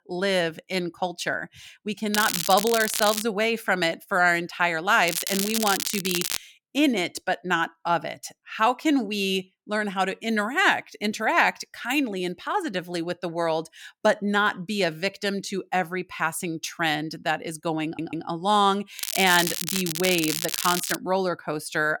live in culture. We cannot bubble ourselves away from it for our entire lives. And we want to be in it, but not of it. How can we? Learn how to interact, interact kindly and positively with the world, but not be a victim to every passing trend that is going along and the wave, the constant roller coaster